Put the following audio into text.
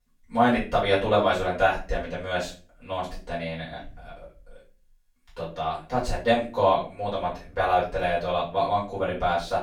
mainittavia tulevaisuuden tähtiä, mitä myös nostitte, niin äh, tota Demko muutamat väläyttelee tuolla Vancouverin päässä.